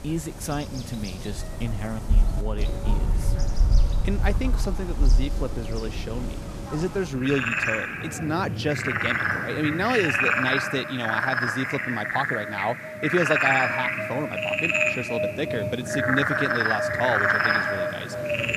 is exciting to me, just inherently in what it is. And I think something that the Z Flip has really shown me is that there's real utility. It's mm-hmm. not just a gimmick, right? I mean, not only is that nice that, you know, I have the Z Flip in my pocket right now, it feels like I have half a phone in my pocket. Sure, it's a little bit thicker, but it's significantly less tall, which I think is really nice.